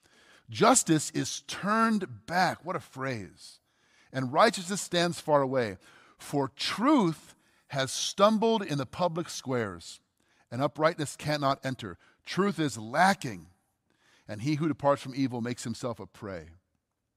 Justice is turned back. What a phrase. And righteousness stands far away. For truth has stumbled in the public squares, and uprightness cannot enter. Truth is lacking, and he who departs from evil makes himself a prey.